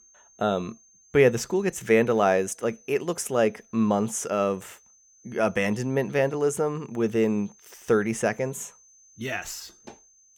Um, but yeah, the school gets vandalized. Like it looks like months of abandonment vandalism within thirty seconds. Yes,